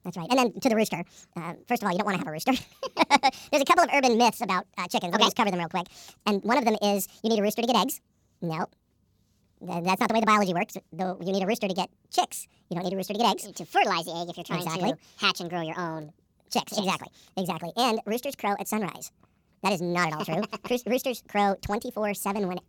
that's right and then to the rooster uh, first of all you don't want to have a rooster there's a couple of urban myths about uh chickens let okay. me just cover them real quick and one of them is you need a rooster to get eggs no that's not the way the biology works though you need a rooster to get chicks you don't need a rooster to get eggs. You need to fertilize the egg if you're trying exactly. to hatch and grow your own. Chicks. Chicks. Exactly. Exactly. And roosters crow at sunrise. That is not at all true. Cru- roosters crow 24-7